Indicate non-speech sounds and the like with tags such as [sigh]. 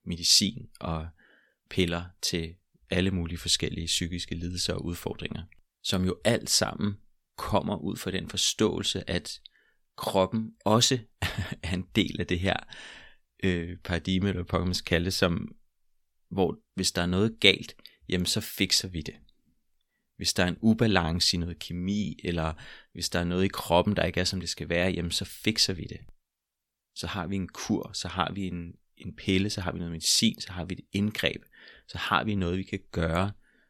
medicin og piller til alle mulige forskellige psykiske lidelser og udfordringer, som jo alt sammen kommer ud fra den forståelse, at kroppen også [laughs] er en del af det her øh, paradigme, eller på man skal kalde det, som, hvor hvis der er noget galt, jamen så fikser vi det. Hvis der er en ubalance i noget kemi, eller hvis der er noget i kroppen, der ikke er, som det skal være, jamen så fikser vi det. Så har vi en kur, så har vi en, en pille, så har vi noget medicin, så har vi et indgreb, så har vi noget, vi kan gøre,